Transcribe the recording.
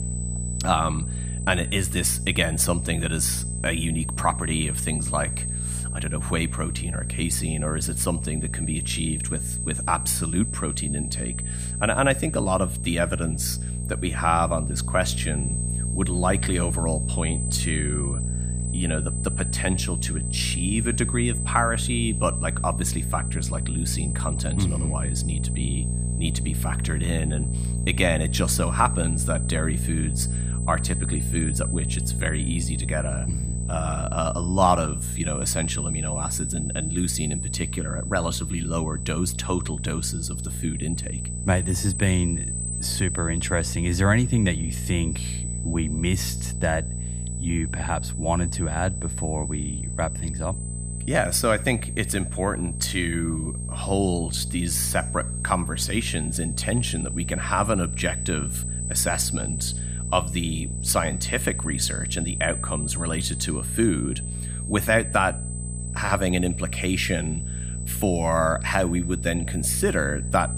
Um, and is this again something that is a unique property of things like, I don't know, whey protein or casein, or is it something that can be achieved with, with absolute protein intake? And, and I think a lot of the evidence that we have on this question would likely overall point to you know, the the potential to achieve a degree of parity, but like obviously factors like leucine content mm-hmm. and otherwise need to be, need to be factored in. And again, it just so happens that dairy foods are typically foods at which it's very easy to get a, mm-hmm. uh, a, a lot of, you know, essential amino acids and, and leucine in particular at relatively lower dose, total doses of the food intake. Mate, this has been super interesting. Is there anything that you think we missed that you perhaps wanted to add before we wrap things up? Yeah. So I think it's important to hold these separate conversations in tension that we can have an objective assessment of the scientific research and the outcomes related to a food without that having an implication for how we would then consider that